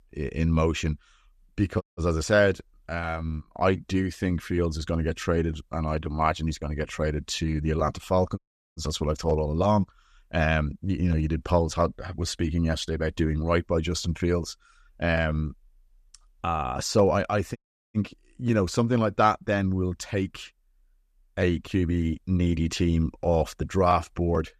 in motion. Because as I said, um, I do think Fields is going to get traded, and I'd imagine he's going to get traded to the Atlanta Falcons. That's what I've told all along. Um, you, you know, you did polls, had, was speaking yesterday about doing right by Justin Fields. Um, uh, so I, I think, you know, something like that then will take. A QB needy team off the draft board.